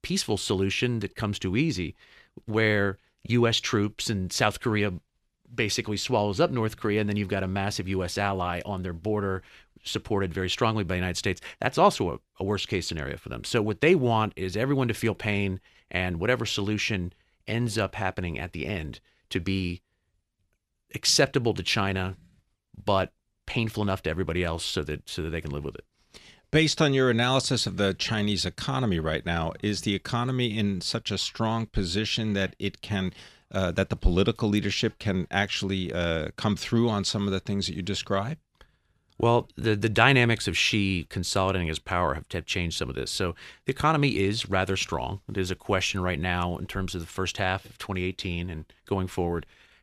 peaceful solution that comes too easy, where U.S. troops and South Korea basically swallows up North Korea and then you've got a massive US ally on their border supported very strongly by the United States. That's also a, a worst-case scenario for them. So what they want is everyone to feel pain and whatever solution ends up happening at the end to be acceptable to China but painful enough to everybody else so that so that they can live with it. Based on your analysis of the Chinese economy right now, is the economy in such a strong position that it can uh, that the political leadership can actually uh, come through on some of the things that you describe? Well, the the dynamics of Xi consolidating his power have, have changed some of this. So the economy is rather strong. There's a question right now in terms of the first half of 2018 and going forward